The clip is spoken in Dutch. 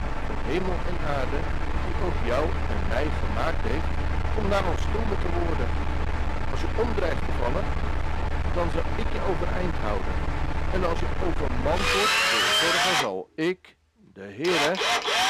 van hemel en aarde, die ook jou en mij gemaakt heeft, komt naar ons toe met de woorden: Als je omdreigt te vallen, dan zal ik je overeind houden. En als je overmand wordt door zorgen, zal ik, de Heere,